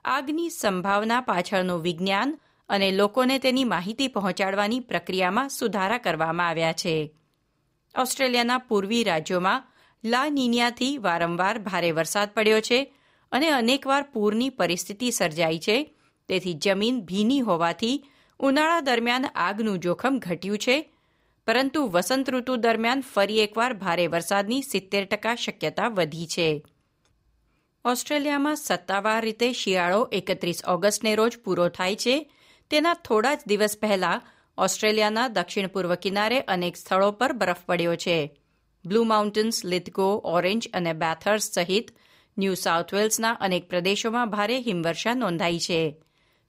આગની સંભાવના પાછળનું વિજ્ઞાન અને લોકોને તેની માહિતી પહોંચાડવાની પ્રક્રિયામાં સુધારા કરવામાં આવ્યા છે ઓસ્ટ્રેલિયાના પૂર્વી રાજ્યોમાં લા નિનિયાથી વારંવાર ભારે વરસાદ પડ્યો છે અને અનેકવાર પૂરની પરિસ્થિતિ સર્જાઈ છે તેથી જમીન ભીની હોવાથી ઉનાળા દરમિયાન આગનું જોખમ ઘટ્યું છે પરંતુ વસંત ઋતુ દરમિયાન ફરી એકવાર ભારે વરસાદની સિત્તેર ટકા શક્યતા વધી છે ઓસ્ટ્રેલિયામાં સત્તાવાર રીતે શિયાળો એકત્રીસ ઓગસ્ટને રોજ પૂરો થાય છે તેના થોડા જ દિવસ પહેલા ઓસ્ટ્રેલિયાના દક્ષિણ પૂર્વ કિનારે અનેક સ્થળો પર બરફ પડ્યો છે બ્લુ માઉન્ટન્સ લીતકો ઓરેન્જ અને બેથર્સ સહિત સાઉથ સાઉથવેલ્સના અનેક પ્રદેશોમાં ભારે હિમવર્ષા નોંધાઈ છે